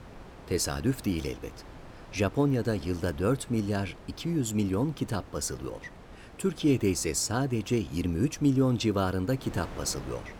Tesadüf değil elbet. Japonya'da yılda 4 milyar 200 milyon kitap basılıyor. Türkiye'de ise sadece 23 milyon civarında kitap basılıyor.